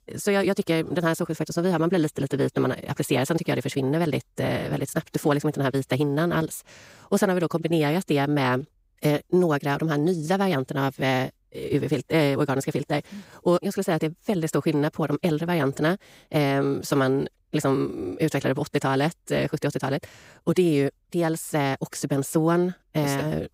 så jag, jag tycker, den här solskyddsfaktorn som vi har, man blir lite lite vit när man applicerar. Sen tycker jag det försvinner väldigt, eh, väldigt snabbt. Du får liksom inte den här vita hinnan alls. Och sen har vi då kombinerat det med eh, några av de här nya varianterna av eh, Eh, organiska filter. Mm. Och jag skulle säga att det är väldigt stor skillnad på de äldre varianterna eh, som man liksom utvecklade på 80 talet 70 80-talet. Eh, 70-80-talet. Och det är ju dels eh, oxybenson